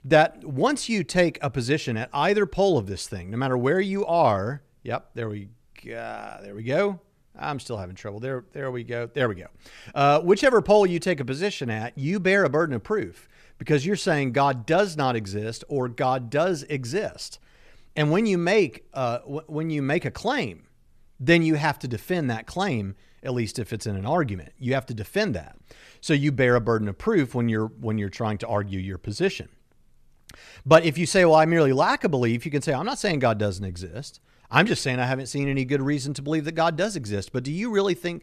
that once you take a position at either pole of this thing, no matter where you are, yep, there we go, uh, there we go. I'm still having trouble. There, there we go, there we go. Uh, whichever pole you take a position at, you bear a burden of proof because you're saying God does not exist or God does exist, and when you make uh, w- when you make a claim then you have to defend that claim at least if it's in an argument you have to defend that so you bear a burden of proof when you're when you're trying to argue your position but if you say well i merely lack a belief you can say i'm not saying god doesn't exist i'm just saying i haven't seen any good reason to believe that god does exist but do you really think